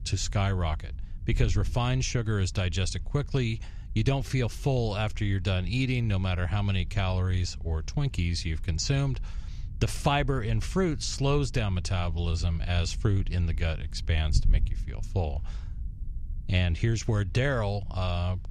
to skyrocket. Because refined sugar is digested quickly, you don't feel full after you're done eating, no matter how many calories or Twinkies you've consumed. The fiber in fruit slows down metabolism as fruit in the gut expands to make you feel full. And here's where Daryl uh,